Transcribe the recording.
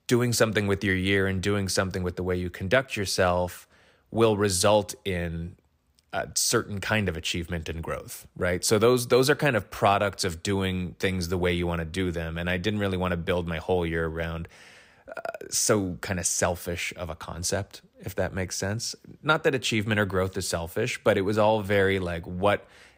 doing something with your year and doing something with the way you conduct yourself will result in a certain kind of achievement and growth right so those those are kind of products of doing things the way you want to do them, and i didn 't really want to build my whole year around. Uh, so kind of selfish of a concept, if that makes sense. Not that achievement or growth is selfish, but it was all very like, "What